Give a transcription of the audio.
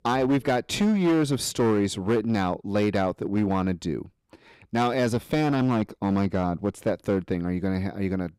I, we've got 2 years of stories written out laid out that we want to do. Now as a fan I'm like, "Oh my god, what's that third thing? Are you going to ha- are you going